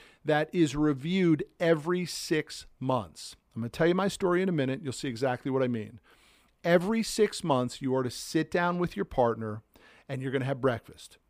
that is reviewed every six months i'm going to tell you my story in a minute you'll see exactly what i mean every six months you are to sit down with your partner and you're going to have breakfast